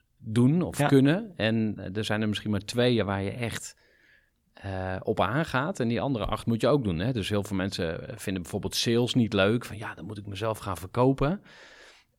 Doen of ja. kunnen. En uh, er zijn er misschien maar twee waar je echt uh, op aangaat. En die andere acht moet je ook doen. Hè? Dus heel veel mensen vinden bijvoorbeeld sales niet leuk. Van ja, dan moet ik mezelf gaan verkopen.